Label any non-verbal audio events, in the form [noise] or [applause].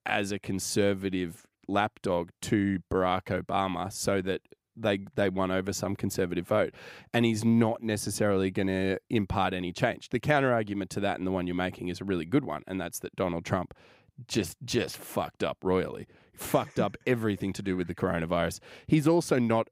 as a conservative lapdog to Barack Obama, so that. They, they won over some conservative vote. And he's not necessarily going to impart any change. The counter argument to that and the one you're making is a really good one. And that's that Donald Trump just just fucked up royally, fucked up [laughs] everything to do with the coronavirus. He's also not,